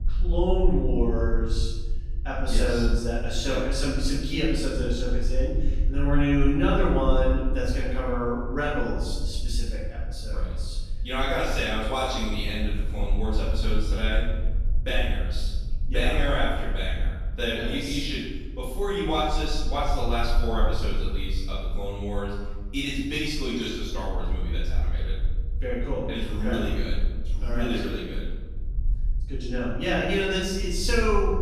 Clone Wars episodes yes. that Ahsoka, yep. some some key episodes that Ahsoka's in. And then we're going to do another one that's going to cover Rebels specific episodes. Right. You know, I got to say, I was watching the end of the Clone Wars episodes today. Bangers, banger yeah. after banger. That nice. you, you should before you watch this watch the last four episodes at least of the clone wars it is basically just a star wars movie that's animated very cool and it's okay. really good it's All really right. really good it's good to know yeah you know that's it's so